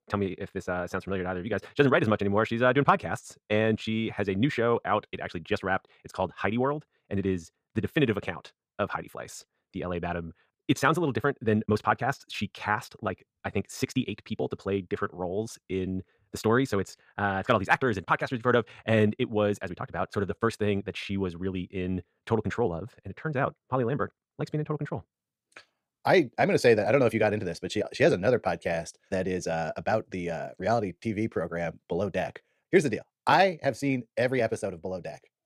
tell me if this uh, sounds familiar to either of you guys she doesn't write as much anymore she's uh, doing podcasts and she has a new show out it actually just wrapped it's called heidi world and it is the definitive account of heidi fleiss the la badum it sounds a little different than most podcasts. She cast like I think sixty-eight people to play different roles in the story. So it's uh, it's got all these actors and podcasters you've heard of, and it was as we talked about, sort of the first thing that she was really in total control of. And it turns out Polly Lambert likes being in total control. I I'm going to say that I don't know if you got into this, but she she has another podcast. That is uh, about the uh, reality TV program, Below Deck. Here's the deal I have seen every episode of Below Deck.